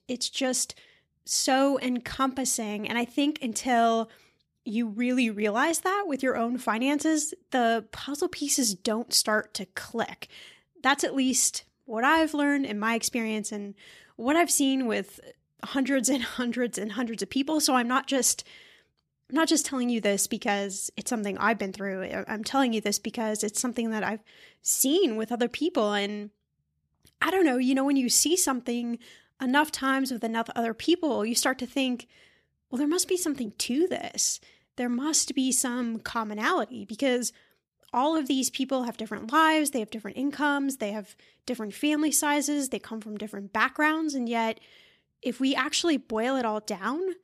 it's just so encompassing. And I think until you really realize that with your own finances, the puzzle pieces don't start to click that's at least what i've learned in my experience and what i've seen with hundreds and hundreds and hundreds of people so i'm not just I'm not just telling you this because it's something i've been through i'm telling you this because it's something that i've seen with other people and i don't know you know when you see something enough times with enough other people you start to think well there must be something to this there must be some commonality because all of these people have different lives they have different incomes they have different family sizes they come from different backgrounds and yet if we actually boil it all down